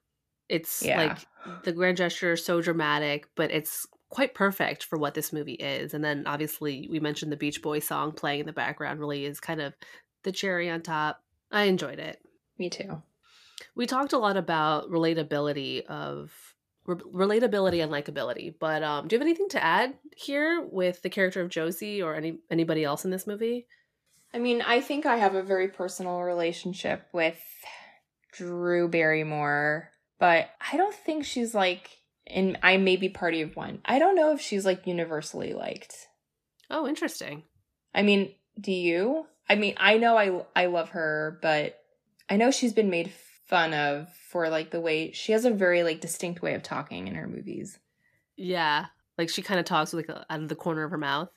it's yeah. like the grand gesture is so dramatic but it's quite perfect for what this movie is and then obviously we mentioned the beach boy song playing in the background really is kind of the cherry on top. I enjoyed it. Me too. We talked a lot about relatability of re- relatability and likability. But um, do you have anything to add here with the character of Josie or any anybody else in this movie? I mean, I think I have a very personal relationship with Drew Barrymore, but I don't think she's like, and I may be party of one. I don't know if she's like universally liked. Oh, interesting. I mean, do you? I mean, I know I, I love her, but I know she's been made fun of for like the way she has a very like distinct way of talking in her movies. Yeah, like she kind of talks with like a, out of the corner of her mouth.